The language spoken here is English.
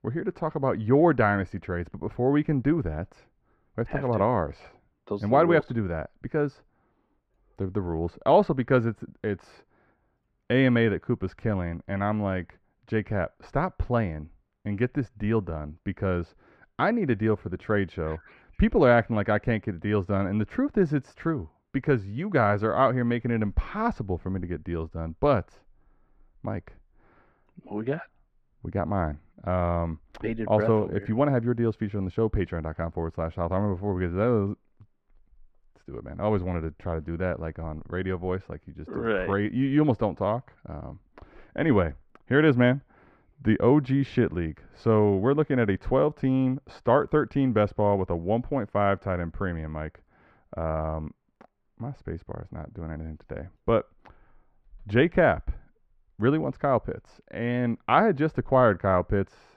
We're here to talk about your dynasty trades, but before we can do that, we have to have talk to. about ours. Those and why do rules. we have to do that? Because they're the rules. Also, because it's it's AMA that Koopa's killing, and I'm like JCap, stop playing and get this deal done. Because I need a deal for the trade show. People are acting like I can't get the deals done, and the truth is, it's true. Because you guys are out here making it impossible for me to get deals done. But Mike, what we got? We got mine. Um, also, if you here. want to have your deals featured on the show, patreon.com forward slash south armor before we get to those. Let's do it, man. I always wanted to try to do that like on radio voice. Like you just do right. pra- you, you almost don't talk. Um, anyway, here it is, man. The OG shit league. So we're looking at a 12 team start 13 best ball with a 1.5 tight end premium, Mike. Um, my space bar is not doing anything today. But J cap. Really wants Kyle Pitts, and I had just acquired Kyle Pitts,